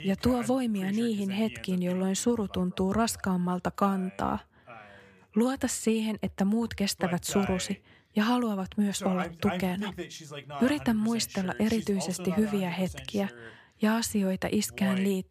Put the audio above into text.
ja tuo voimia niihin hetkiin, jolloin suru tuntuu raskaammalta kantaa – Luota siihen, että muut kestävät surusi ja haluavat myös olla tukena. Yritä muistella erityisesti hyviä hetkiä ja asioita iskään